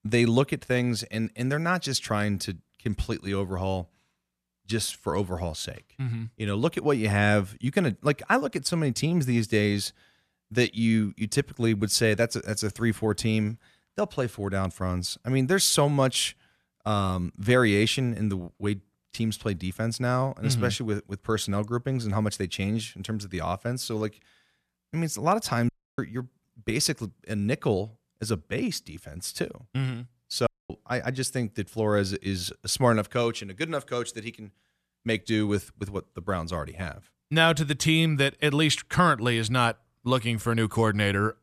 they look at things and and they're not just trying to completely overhaul just for overhaul's sake. Mm-hmm. You know, look at what you have. You can like I look at so many teams these days. That you you typically would say that's a, that's a three four team they'll play four down fronts. I mean there's so much um, variation in the way teams play defense now, and mm-hmm. especially with, with personnel groupings and how much they change in terms of the offense. So like I mean it's a lot of times you're you're basically a nickel as a base defense too. Mm-hmm. So I, I just think that Flores is a smart enough coach and a good enough coach that he can make do with, with what the Browns already have. Now to the team that at least currently is not. Looking for a new coordinator.